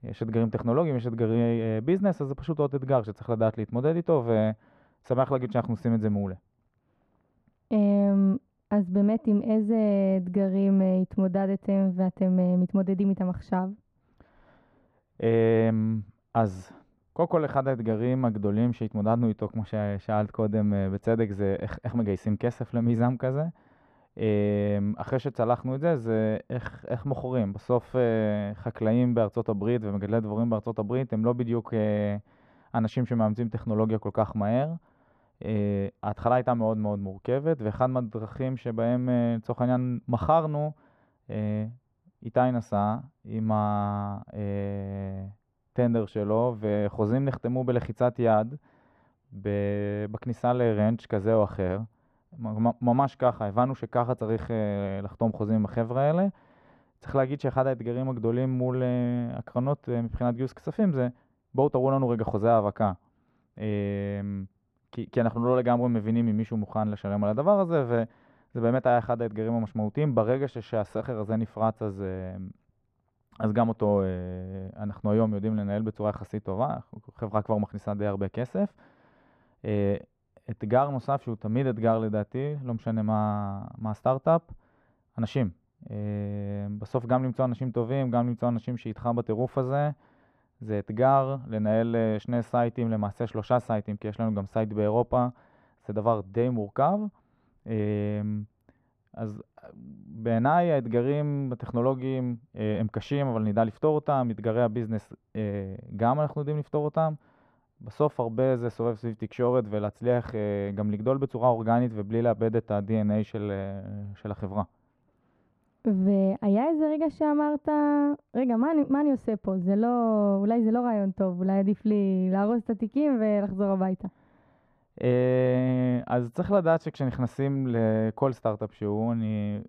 יש אתגרים טכנולוגיים, יש אתגרי uh, ביזנס, אז זה פשוט עוד אתגר שצריך לדעת להתמודד איתו, ושמח להגיד שאנחנו עושים את זה מעולה. Um, אז באמת עם איזה אתגרים uh, התמודדתם ואתם uh, מתמודדים איתם עכשיו? Um, אז קודם כל, כל אחד האתגרים הגדולים שהתמודדנו איתו, כמו ששאלת קודם, uh, בצדק, זה איך, איך מגייסים כסף למיזם כזה. אחרי שצלחנו את זה, זה איך, איך מוכרים. בסוף חקלאים בארצות הברית ומגדלי דבורים בארצות הברית הם לא בדיוק אנשים שמאמצים טכנולוגיה כל כך מהר. ההתחלה הייתה מאוד מאוד מורכבת, ואחד מהדרכים שבהם לצורך העניין מכרנו, איתי נסע עם הטנדר שלו, וחוזים נחתמו בלחיצת יד בכניסה לרנץ' כזה או אחר. ממש ככה, הבנו שככה צריך לחתום חוזים עם החבר'ה האלה. צריך להגיד שאחד האתגרים הגדולים מול הקרנות מבחינת גיוס כספים זה, בואו תראו לנו רגע חוזה האבקה. כי, כי אנחנו לא לגמרי מבינים אם מישהו מוכן לשלם על הדבר הזה, וזה באמת היה אחד האתגרים המשמעותיים. ברגע שהסכר הזה נפרץ, אז, אז גם אותו אנחנו היום יודעים לנהל בצורה יחסית טובה, החברה כבר מכניסה די הרבה כסף. אתגר נוסף שהוא תמיד אתגר לדעתי, לא משנה מה, מה הסטארט-אפ, אנשים. Ee, בסוף גם למצוא אנשים טובים, גם למצוא אנשים שאיתך בטירוף הזה, זה אתגר, לנהל שני סייטים, למעשה שלושה סייטים, כי יש לנו גם סייט באירופה, זה דבר די מורכב. Ee, אז בעיניי האתגרים הטכנולוגיים הם קשים, אבל נדע לפתור אותם, אתגרי הביזנס גם אנחנו יודעים לפתור אותם. בסוף הרבה זה סובב סביב תקשורת ולהצליח גם לגדול בצורה אורגנית ובלי לאבד את ה-DNA של החברה. והיה איזה רגע שאמרת, רגע, מה אני עושה פה? זה לא, אולי זה לא רעיון טוב, אולי עדיף לי להרוס את התיקים ולחזור הביתה. אז צריך לדעת שכשנכנסים לכל סטארט-אפ שהוא,